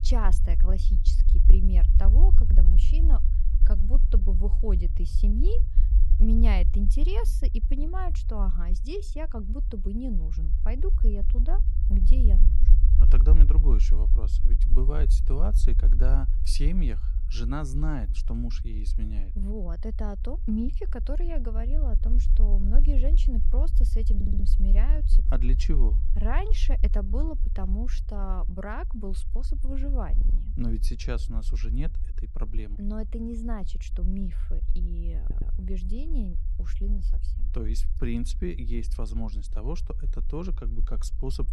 частый классический пример того, когда мужчина как будто бы выходит из семьи, меняет интересы и понимает, что ага, здесь я как будто бы не нужен. Пойду-ка я туда. Где я нужен? Но тогда у меня другой еще вопрос. Ведь бывают ситуации, когда в семьях Жена знает, что муж ей изменяет. Вот, это о том мифе, который я говорила о том, что многие женщины просто с этим смиряются. А для чего? Раньше это было потому, что брак был способ выживания. Но ведь сейчас у нас уже нет этой проблемы. Но это не значит, что мифы и убеждения ушли на совсем. То есть, в принципе, есть возможность того, что это тоже как бы как способ